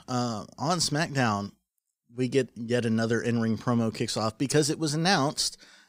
Uh, on SmackDown, we get yet another in ring promo kicks off because it was announced